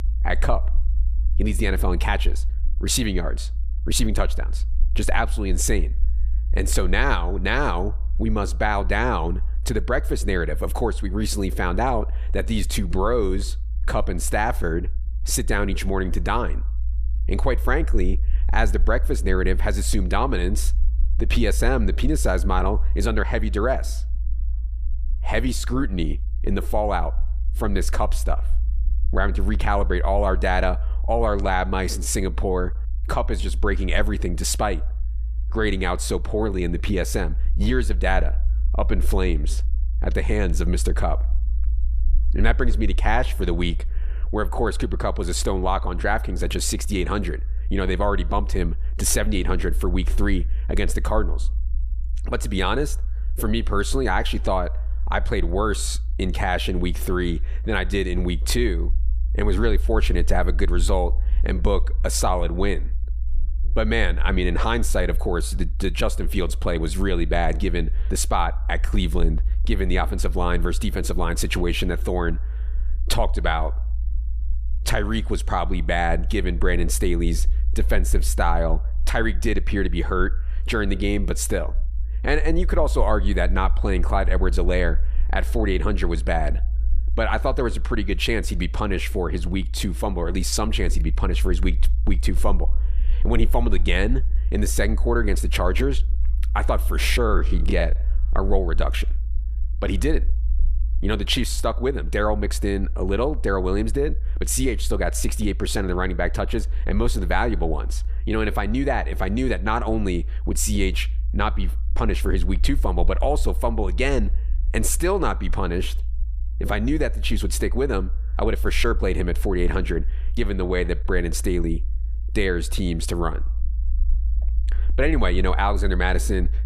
at Cup. He leads the NFL in catches, receiving yards, receiving touchdowns, just absolutely insane. And so now, now we must bow down to the breakfast narrative. Of course, we recently found out that these two bros, Cup and Stafford, sit down each morning to dine. And quite frankly, as the breakfast narrative has assumed dominance, the PSM, the penis size model, is under heavy duress. Heavy scrutiny in the fallout from this Cup stuff. We're having to recalibrate all our data, all our lab mice in Singapore. Cup is just breaking everything despite grading out so poorly in the PSM. Years of data up in flames at the hands of Mr. Cup. And that brings me to cash for the week, where of course Cooper Cup was a stone lock on DraftKings at just 6,800. You know, they've already bumped him to 7,800 for week three against the Cardinals. But to be honest, for me personally, I actually thought. I played worse in cash in week three than I did in week two and was really fortunate to have a good result and book a solid win. But, man, I mean, in hindsight, of course, the, the Justin Fields play was really bad given the spot at Cleveland, given the offensive line versus defensive line situation that Thorne talked about. Tyreek was probably bad given Brandon Staley's defensive style. Tyreek did appear to be hurt during the game, but still. And, and you could also argue that not playing Clyde Edwards Alaire at 4,800 was bad. But I thought there was a pretty good chance he'd be punished for his week two fumble, or at least some chance he'd be punished for his week, week two fumble. And when he fumbled again in the second quarter against the Chargers, I thought for sure he'd get a role reduction. But he didn't. You know, the Chiefs stuck with him. Daryl mixed in a little, Daryl Williams did. But CH still got 68% of the running back touches and most of the valuable ones. You know, and if I knew that, if I knew that not only would CH not be. Punished for his week two fumble, but also fumble again and still not be punished. If I knew that the Chiefs would stick with him, I would have for sure played him at forty eight hundred. Given the way that Brandon Staley dares teams to run, but anyway, you know Alexander Madison,